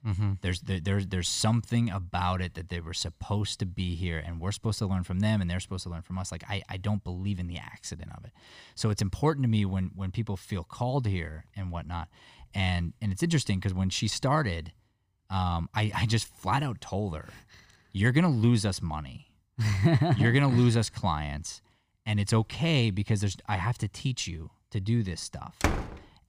Mm-hmm. There's, there, there's there's something about it that they were supposed to be here and we're supposed to learn from them and they're supposed to learn from us like I, I don't believe in the accident of it. So it's important to me when when people feel called here and whatnot and and it's interesting because when she started, um, I, I just flat out told her you're gonna lose us money. you're gonna lose us clients and it's okay because there's I have to teach you to do this stuff